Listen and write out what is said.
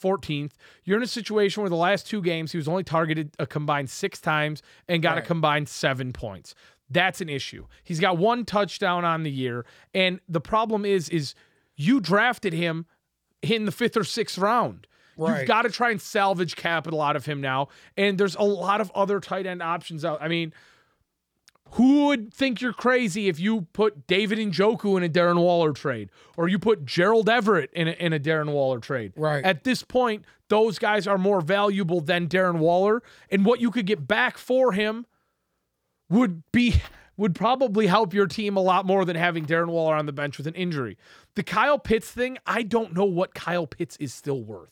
14th. You're in a situation where the last two games he was only targeted a combined six times and got right. a combined seven points. That's an issue. He's got one touchdown on the year, and the problem is is you drafted him in the fifth or sixth round. Right. You've got to try and salvage capital out of him now, and there's a lot of other tight end options out. I mean. Who would think you're crazy if you put David and in a Darren Waller trade, or you put Gerald Everett in a, in a Darren Waller trade? Right at this point, those guys are more valuable than Darren Waller, and what you could get back for him would be would probably help your team a lot more than having Darren Waller on the bench with an injury. The Kyle Pitts thing—I don't know what Kyle Pitts is still